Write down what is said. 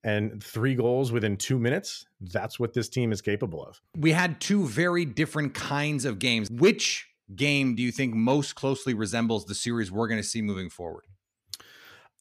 and three goals within two minutes. That's what this team is capable of. We had two very different kinds of games. Which game do you think most closely resembles the series we're going to see moving forward?